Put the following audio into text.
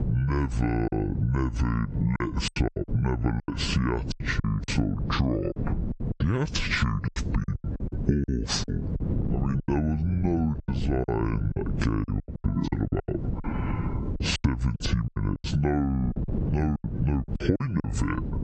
never, never lets up, never lets the attitude sort of drop, the attitude has been awful. I mean, there was no desire in that game up until yeah. about seventy minutes. No, no, no point of it.